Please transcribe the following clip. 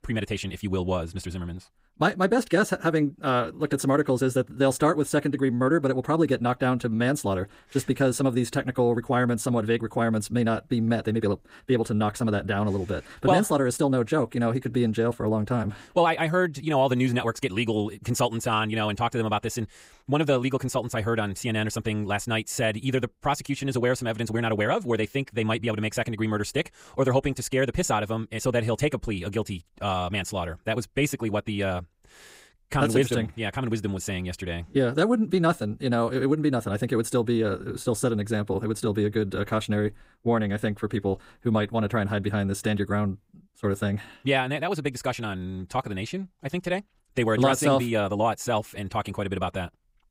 premeditation, if you will, was, Mr. Zimmerman's. My, my best guess, having uh, looked at some articles, is that they'll start with second degree murder, but it will probably get knocked down to manslaughter. Just because some of these technical requirements, somewhat vague requirements, may not be met. They may be able be able to knock some of that down a little bit. But well, manslaughter is still no joke. You know, he could be in jail for a long time. Well I, I heard, you know, all the news networks get legal consultants on, you know, and talk to them about this and one of the legal consultants I heard on CNN or something last night said either the prosecution is aware of some evidence we're not aware of, where they think they might be able to make second degree murder stick, or they're hoping to scare the piss out of him so that he'll take a plea, a guilty uh, manslaughter. That was basically what the. Uh, Common That's wisdom, yeah. Common wisdom was saying yesterday, yeah, that wouldn't be nothing, you know. It, it wouldn't be nothing. I think it would still be, a, it would still set an example. It would still be a good uh, cautionary warning. I think for people who might want to try and hide behind this stand your ground sort of thing. Yeah, and that, that was a big discussion on Talk of the Nation. I think today they were addressing the law the, uh, the law itself and talking quite a bit about that.